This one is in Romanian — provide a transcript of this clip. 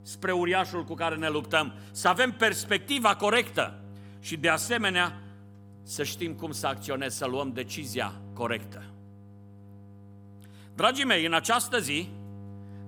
Spre uriașul cu care ne luptăm, să avem perspectiva corectă și de asemenea să știm cum să acționăm, să luăm decizia corectă. Dragii mei, în această zi